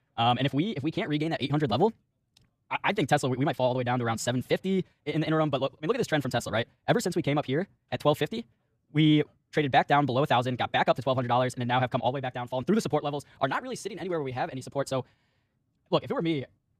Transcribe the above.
um, and if we if we can't regain that eight hundred level, I, I think Tesla we, we might fall all the way down to around seven fifty in the interim. But look, I mean, look at this trend from Tesla, right? Ever since we came up here at twelve fifty, we traded back down below a thousand, got back up to twelve hundred dollars, and then now have come all the way back down, fallen through the support levels, are not really sitting anywhere where we have any support, so. Look, if it were me,